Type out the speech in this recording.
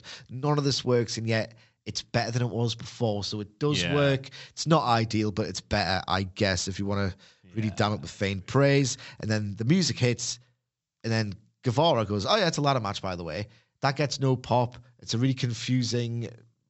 none of this works, and yet. It's better than it was before. So it does yeah. work. It's not ideal, but it's better, I guess, if you want to really yeah. damn it with feigned praise. And then the music hits, and then Guevara goes, Oh, yeah, it's a ladder match, by the way. That gets no pop. It's a really confusing